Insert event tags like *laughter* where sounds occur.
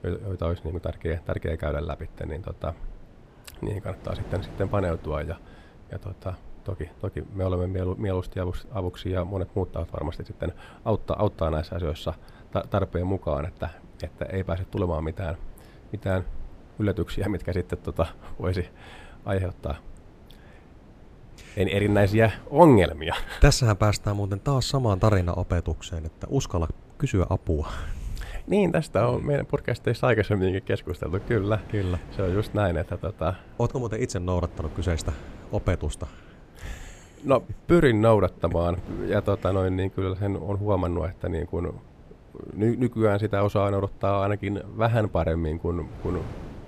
joita olisi niin tärkeää tärkeä käydä läpi. Niin tota, Niihin kannattaa sitten, sitten paneutua ja, ja tota, Toki, toki, me olemme mielu, mieluusti avuksi ja monet muut varmasti sitten auttaa, auttaa näissä asioissa tarpeen mukaan, että, että, ei pääse tulemaan mitään, mitään yllätyksiä, mitkä sitten tota, voisi aiheuttaa en, erinäisiä ongelmia. Tässähän päästään muuten taas samaan tarinaopetukseen, että uskalla kysyä apua. *sum* niin, tästä on meidän podcasteissa aikaisemmin keskusteltu, kyllä, kyllä. Se on just näin. Että Oletko tota... muuten itse noudattanut kyseistä opetusta? No pyrin noudattamaan ja tota noin, niin kyllä sen on huomannut, että niin nykyään sitä osaa noudattaa ainakin vähän paremmin kuin, kuin